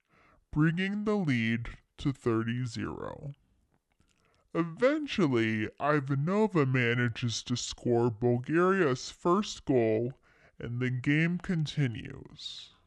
bringing the lead to 30 0. Eventually, Ivanova manages to score Bulgaria's first goal, and the game continues.